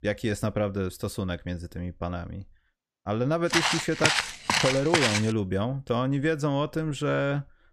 jaki jest naprawdę stosunek między tymi panami, ale nawet jeśli się tak tolerują, nie lubią, to oni wiedzą o tym, że